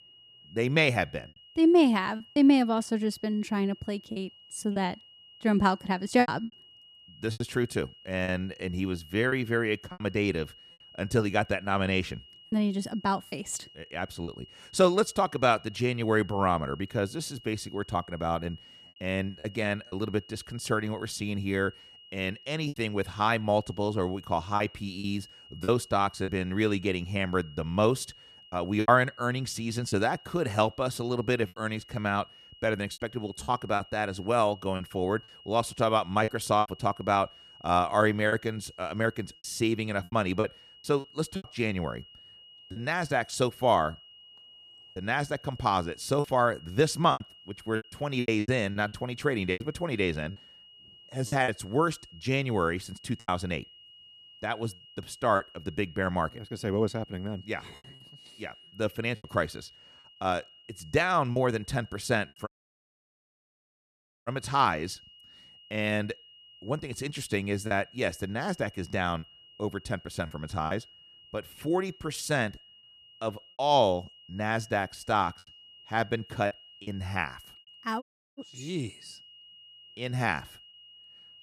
They may have been. They may have. They may have also just been trying to placate so that. Jerome powell could have his job this is true too and and he was very very accommodative until he got that nomination and then he just about faced absolutely so let's talk about the january barometer because this is basically what we're talking about and and again a little bit disconcerting what we're seeing here and anything with high multiples or what we call high pe's those stocks have been really getting hammered the most uh, we are in earnings season so that could help us a little bit if earnings come out better than expected we'll talk about that as well going forward we'll also talk about microsoft we'll talk about our uh, americans uh, americans saving enough money but so let's talk january the nasdaq so far the nasdaq composite so far this month which we're 20 days in not 20 trading days but 20 days in has had its worst january since 2008 that was the start of the big bear market i was gonna say what was happening then yeah yeah the financial crisis uh, it's down more than 10% from its highs. And one thing that's interesting is that, yes, the NASDAQ is down over 10% from its highs, but 40% of all NASDAQ stocks have been cut in half. Ouch. Jeez. In half.